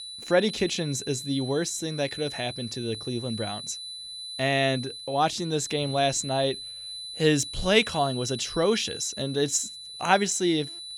Freddie Kitchens is the worst thing that could have happened to the Cleveland Browns. And watching this game last night, his play calling was atrocious. And it's obviously if